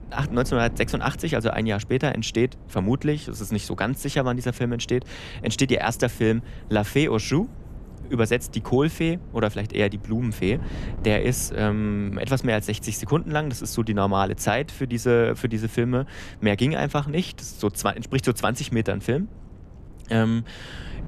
also ein Jahr später, entsteht vermutlich, es ist nicht so ganz sicher, wann dieser Film entsteht, entsteht ihr erster Film La Fée au Joux, übersetzt die Kohlfee oder vielleicht eher die Blumenfee. Der ist ähm, etwas mehr als 60 Sekunden lang. Das ist so die normale Zeit für diese, für diese Filme. Mehr ging einfach nicht. Das ist so, entspricht so 20 Metern Film. Ähm,